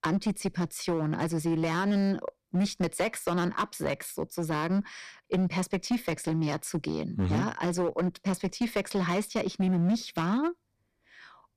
Antizipation. Also sie lernen nicht mit sechs, sondern ab sechs sozusagen in Perspektivwechsel mehr zu gehen. Mhm. Ja, also, und Perspektivwechsel heißt ja, ich nehme mich wahr